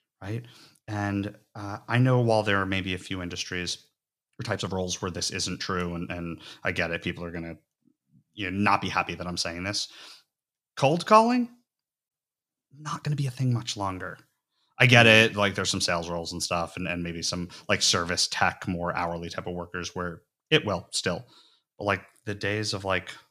right and uh, i know while there are maybe a few industries or types of roles where this isn't true and, and i get it people are gonna you know not be happy that i'm saying this cold calling not gonna be a thing much longer I get it. Like, there's some sales roles and stuff, and, and maybe some like service tech, more hourly type of workers where it will still. But like, the days of like